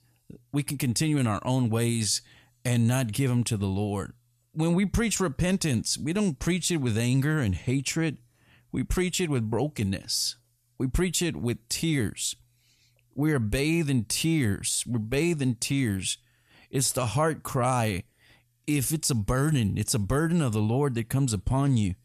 we can continue in our own ways and not give them to the Lord. When we preach repentance, we don't preach it with anger and hatred, we preach it with brokenness, we preach it with tears. We are bathed in tears. We're bathed in tears. It's the heart cry. If it's a burden, it's a burden of the Lord that comes upon you.